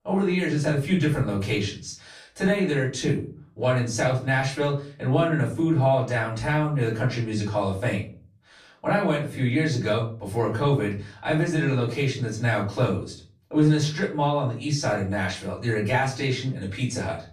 Over the years, it's had a few different locations. Today, there are two one in South Nashville and one in a food hall downtown near the Country Music Hall of Fame. When I went a few years ago, before COVID, I visited a location that's now closed. It was in a strip mall on the east side of Nashville, near a gas station and a pizza hut.